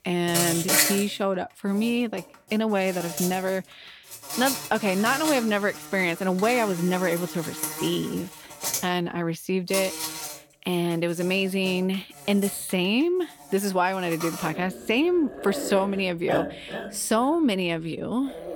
and he showed up for me like in a way that I've never, not okay, not in a way I've never experienced, in a way I was never able to receive, and I received it. And it was amazing. And the same. This is why I wanted to do the podcast. Same for so many of you. So many of you